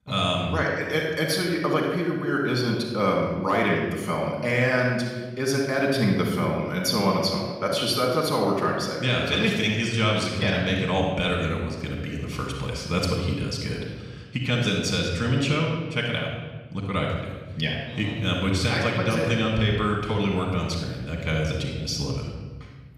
Mm-hmm. Um, right. And, and so, you, like, Peter Weir isn't um, writing the film and isn't editing the film and so on and so on. That's just, that's, that's all we're trying to say. Yeah. If first. anything, his job is to kind yeah. of make it all better than it was going to be in the first place. So that's what he does good. Mm-hmm. He comes in and says, Truman Show, check it out. Look what I can do. Yeah. Mm-hmm. He, um, which sounds like I, a t- dumb thing t- on paper, totally worked on screen. That guy is a genius. Love him